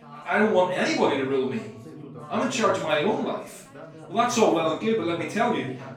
I don't want anybody to rule me. I'm in charge of my own life. Well, that's all well and good, but let me tell you,